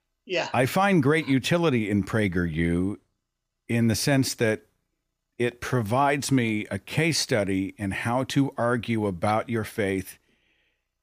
yeah i find great utility in prager u in the sense that it provides me a case study in how to argue about your faith